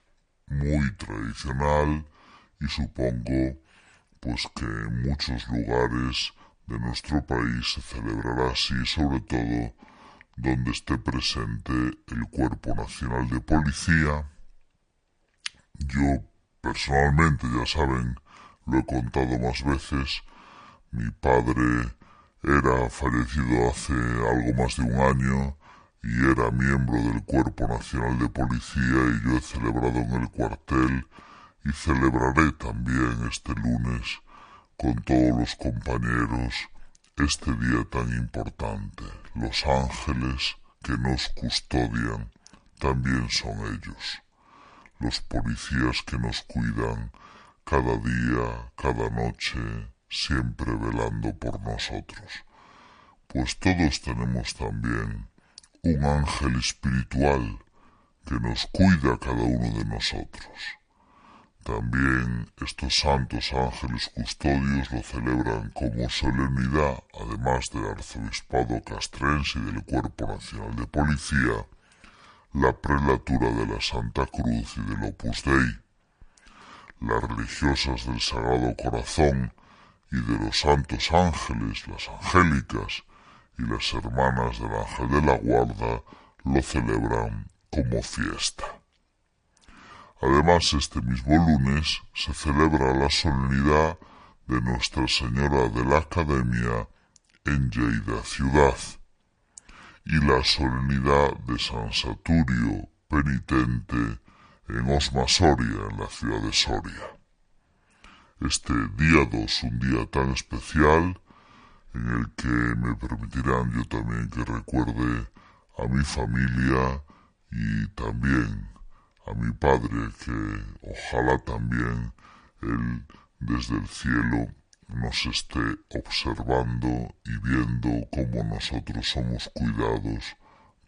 muy tradicional y supongo pues que en muchos lugares de nuestro país se celebrará así, sobre todo donde esté presente el Cuerpo Nacional de Policía. Yo personalmente, ya saben, lo he contado más veces, mi padre era fallecido hace algo más de un año y era miembro del Cuerpo Nacional de Policía y yo he celebrado en el cuartel y celebraré también este lunes con todos los compañeros este día tan importante. Los ángeles que nos custodian también son ellos. Los policías que nos cuidan cada día, cada noche, siempre velando por nosotros. Pues todos tenemos también un ángel espiritual que nos cuida cada uno de nosotros. También estos santos ángeles custodios lo celebran como solemnidad, además del arzobispado castrense y del Cuerpo Nacional de Policía, la prelatura de la Santa Cruz y del Opus Dei. Las religiosas del Sagrado Corazón y de los Santos Ángeles, las angélicas y las hermanas del ángel de la Guarda lo celebran como fiesta. Además, este mismo lunes se celebra la solemnidad de Nuestra Señora de la Academia en Lleida Ciudad y la solemnidad de San Saturio Penitente en Osma Soria, en la ciudad de Soria. Este día 2, un día tan especial en el que me permitirán yo también que recuerde a mi familia y también a mi padre, que ojalá también Él desde el cielo nos esté observando y viendo cómo nosotros somos cuidados